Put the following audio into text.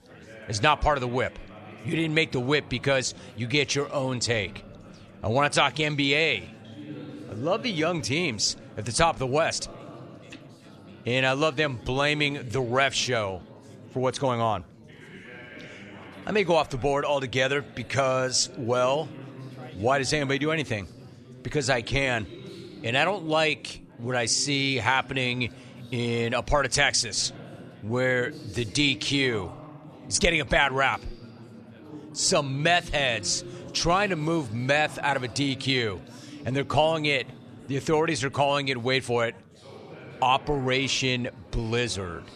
It's not part of the whip. You didn't make the whip because you get your own take. I want to talk NBA. I love the young teams at the top of the West. And I love them blaming the ref show for what's going on. I may go off the board altogether because, well, why does anybody do anything? Because I can. And I don't like. What I see happening in a part of Texas where the DQ is getting a bad rap. Some meth heads trying to move meth out of a DQ and they're calling it, the authorities are calling it, wait for it, Operation Blizzard.